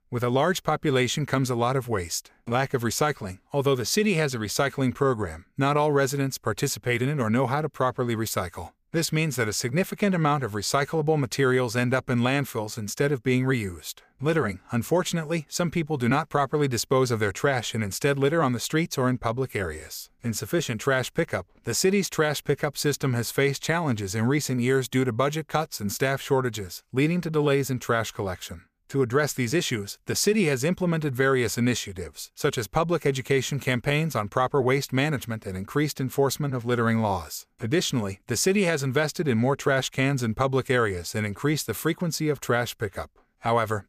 With a large population comes a lot of waste. Lack of recycling. Although the city has a recycling program, not all residents participate in it or know how to properly recycle. This means that a significant amount of recyclable materials end up in landfills instead of being reused. Littering Unfortunately, some people do not properly dispose of their trash and instead litter on the streets or in public areas. Insufficient trash pickup The city's trash pickup system has faced challenges in recent years due to budget cuts and staff shortages, leading to delays in trash collection. To address these issues, the city has implemented various initiatives, such as public education campaigns on proper waste management and increased enforcement of littering laws. Additionally, the city has invested in more trash cans in public areas and increased the frequency of trash pickup. However,